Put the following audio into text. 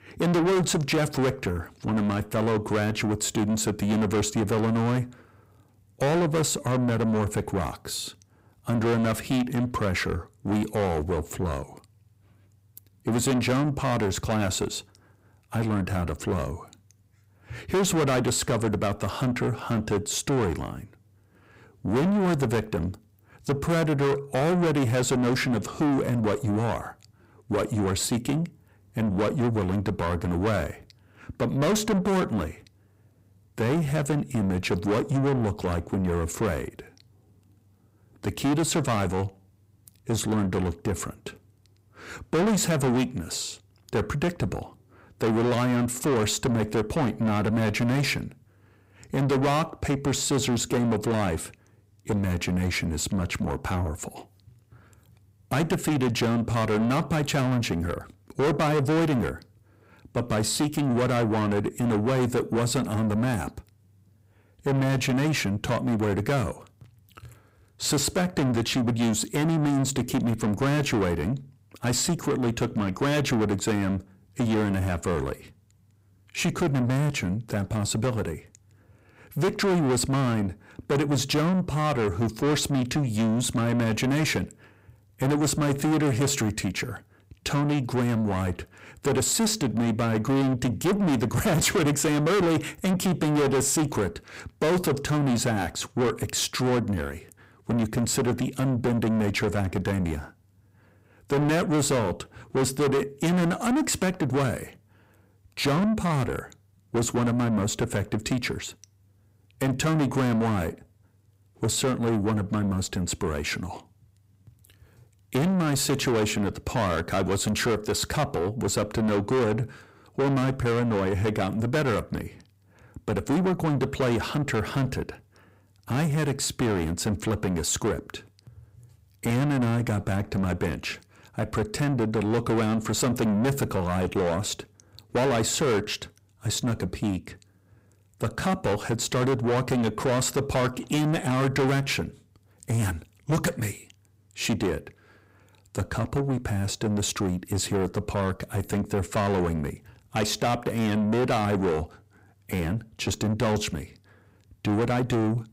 In the words of Jeff Richter, one of my fellow graduate students at the University of Illinois, all of us are metamorphic rocks. Under enough heat and pressure, we all will flow. It was in Joan Potter's classes I learned how to flow. Here's what I discovered about the Hunter Hunted storyline When you are the victim, the predator already has a notion of who and what you are what you are seeking and what you're willing to bargain away but most importantly they have an image of what you will look like when you're afraid. the key to survival is learn to look different bullies have a weakness they're predictable they rely on force to make their point not imagination in the rock paper scissors game of life. Imagination is much more powerful. I defeated Joan Potter not by challenging her or by avoiding her, but by seeking what I wanted in a way that wasn't on the map. Imagination taught me where to go. Suspecting that she would use any means to keep me from graduating, I secretly took my graduate exam a year and a half early. She couldn't imagine that possibility. Victory was mine. But it was Joan Potter who forced me to use my imagination. And it was my theater history teacher, Tony Graham White, that assisted me by agreeing to give me the graduate exam early and keeping it a secret. Both of Tony's acts were extraordinary when you consider the unbending nature of academia. The net result was that, in an unexpected way, Joan Potter was one of my most effective teachers and tony graham white was certainly one of my most inspirational. in my situation at the park i wasn't sure if this couple was up to no good or my paranoia had gotten the better of me but if we were going to play hunter hunted i had experience in flipping a script. anne and i got back to my bench i pretended to look around for something mythical i'd lost while i searched i snuck a peek. The couple had started walking across the park in our direction. Anne, look at me," she did. The couple we passed in the street is here at the park. I think they're following me. I stopped Anne mid eye roll. Anne just indulge me. Do what I do